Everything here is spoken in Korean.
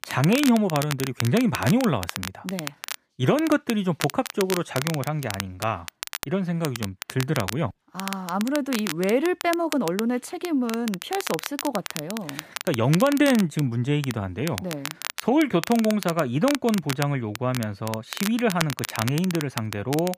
장애인 혐오 발언들이 굉장히 많이 올라왔습니다. 네. 이런 것들이 좀 복합적으로 작용을 한게 아닌가? 이런 생각이 좀 들더라고요. 아, 아무래도 이 외를 빼먹은 언론의 책임은 피할 수 없을 것 같아요. 그러니까 연관된 지금 문제이기도 한데요. 네. 서울교통공사가 이동권 보장을 요구하면서 시위를 하는 그 장애인들을 상대로